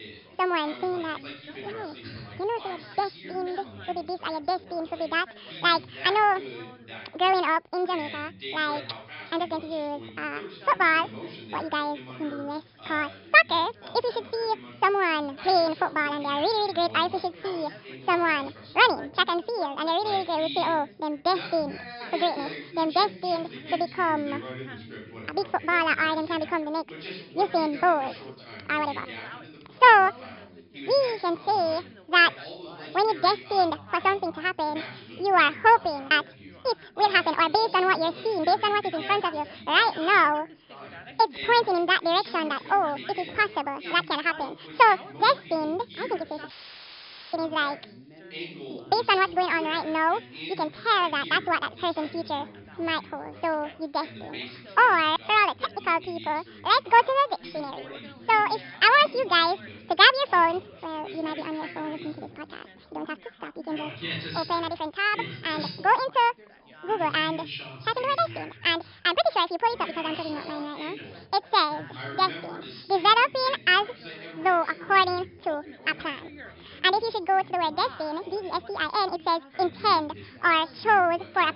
someone saying that yo you know say so you're destined for be this or you're destined for be that like I know growing up in Jamaica like I'm just going to use uh football what you guys in the US call soccer if we should see someone playing football and they are really really great or if we should see someone running track and field and they're really really great we would say oh them destined for greatness them destined to become a big footballer or them can become the next usain bolt or whatever so we can say that when you're destined for something to happen, you are hoping that it will happen, or based on what you're seeing, based on what is in front of you right now, it's pointing in that direction that, oh, it is possible that can happen. So, destined, I think it's safe to destined is like. Based on what's going on right now, you can tell that that's what that person's future might hold. So you're destined. Or for all the technical people, let's go to the dictionary. So if I want you guys to grab your phones, well, you might be on your phone listening to this podcast. You don't have to stop, you can just open a different tab and go into Google and type in the word destined. And I'm pretty sure if you pull it up, because I'm putting up mine right now, it says destined, developing as though according to a plan. And if you should go to the word destined, D-E-S-T-I-N, it says intend, or chose for a